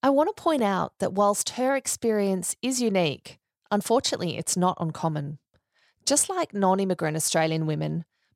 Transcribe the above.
I want to point out that whilst her experience is unique, unfortunately, it's not uncommon. Just like non immigrant Australian women,